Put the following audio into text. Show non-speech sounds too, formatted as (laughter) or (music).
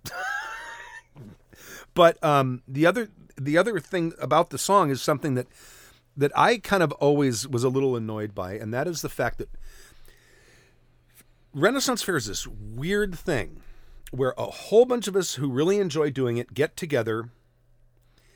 (laughs) but um, the other the other thing about the song is something that that i kind of always was a little annoyed by and that is the fact that renaissance fair is this weird thing where a whole bunch of us who really enjoy doing it get together